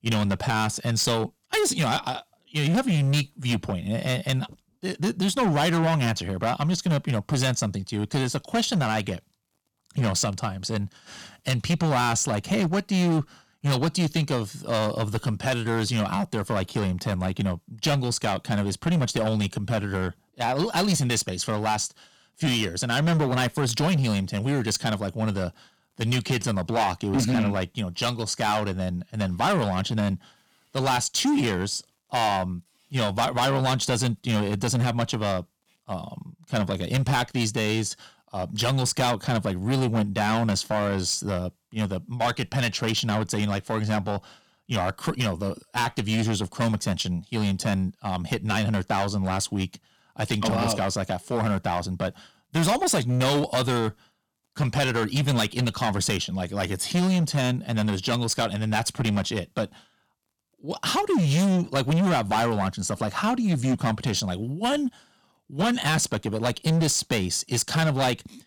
you know, in the past. And so I just you know I, I you know you have a unique viewpoint and. and there's no right or wrong answer here but i'm just going to, you know, present something to you cuz it's a question that i get, you know, sometimes and and people ask like, "Hey, what do you, you know, what do you think of uh, of the competitors, you know, out there for like Helium 10? Like, you know, Jungle Scout kind of is pretty much the only competitor at, at least in this space for the last few years. And i remember when i first joined Helium 10, we were just kind of like one of the the new kids on the block. It was mm-hmm. kind of like, you know, Jungle Scout and then and then Viral Launch and then the last 2 years um you know, viral launch doesn't you know it doesn't have much of a um, kind of like an impact these days. Uh, Jungle Scout kind of like really went down as far as the you know the market penetration. I would say you know like for example, you know our you know the active users of Chrome extension Helium Ten um, hit nine hundred thousand last week. I think Jungle oh, wow. Scout was like at four hundred thousand. But there's almost like no other competitor even like in the conversation. Like like it's Helium Ten and then there's Jungle Scout and then that's pretty much it. But how do you like when you were at viral launch and stuff like how do you view competition like one one aspect of it like in this space is kind of like